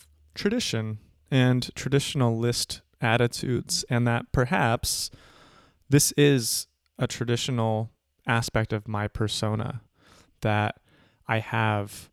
tradition and traditionalist attitudes, and that perhaps this is a traditional aspect of my persona that I have